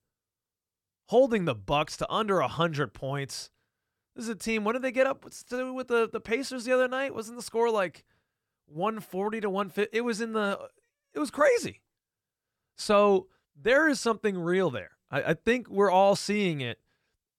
Holding the Bucks to under hundred points, this is a team. What did they get up to with, with the, the Pacers the other night? Wasn't the score like one forty to one fifty? It was in the, it was crazy. So there is something real there. I, I think we're all seeing it.